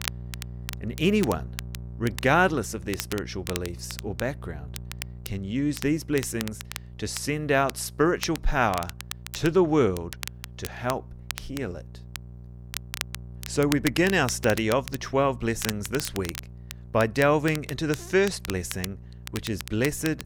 And anyone, regardless of their spiritual beliefs or background, can use these blessings to send out spiritual power to the world to help heal it. So we begin our study of the 12 blessings this week by delving into the first blessing, which is Blessed